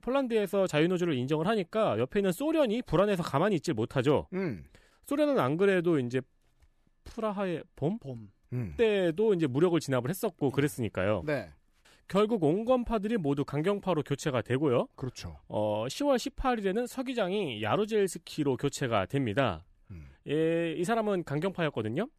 폴란드에서 자유 노조를 인정을 하니까 옆에 있는 소련이 불안해서 가만히 있지 못하죠. 음. 소련은 안 그래도 이제 프라하의 봄봄 음. 때도 이제 무력을 진압을 했었고 음. 그랬으니까요. 네. 결국 온건파들이 모두 강경파로 교체가 되고요. 그렇죠. 어 10월 18일에는 서기장이 야르젤스키로 교체가 됩니다. 음. 예, 이 사람은 강경파였거든요